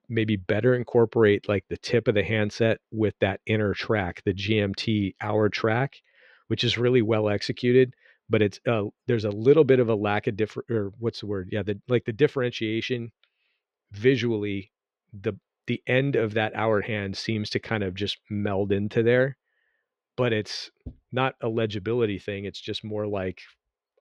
maybe better incorporate like the tip of the handset with that inner track, the GMT hour track, which is really well executed, but it's uh there's a little bit of a lack of different or what's the word? Yeah, the like the differentiation visually, the the end of that hour hand seems to kind of just meld into there, but it's not a legibility thing. It's just more like